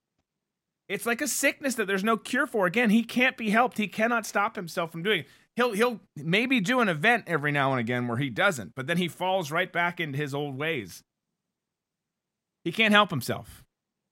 It's like a sickness that there's no cure for. Again, he can't be helped. He cannot stop himself from doing. It. He'll he'll maybe do an event every now and again where he doesn't, but then he falls right back into his old ways. He can't help himself.